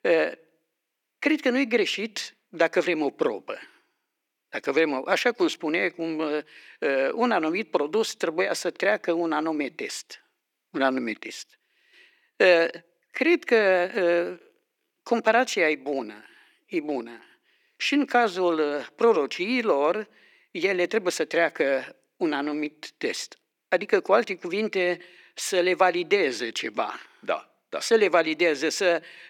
cred că nu e greșit dacă vrem o probă. Dacă vrem, o, așa cum spune, cum un anumit produs trebuia să treacă un anumit test. Un anumit test. Cred că comparația e bună. E bună. Și, în cazul prorociilor, ele trebuie să treacă un anumit test. Adică, cu alte cuvinte. Să le valideze ceva. Da. da. Să le valideze, să